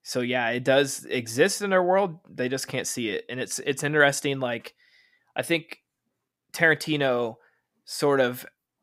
so yeah, it does exist in their world. They just can't see it, and it's it's interesting. Like, I think Tarantino, sort of